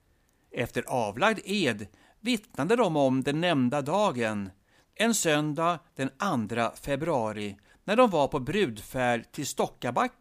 Efter avlagd ed vittnade de om den nämnda dagen, en söndag den 2 februari, när de var på brudfärd till